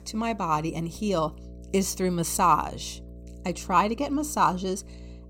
to my body and heal is through massage. I try to get massages